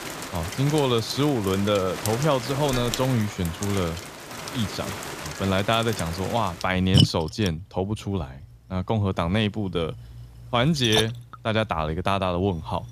好，经过了十五轮的投票之后呢，终于选出了议长。啊，本来大家在讲说，哇，百年首见投不出来，那共和党内部的团结，大家打了一个大大的问号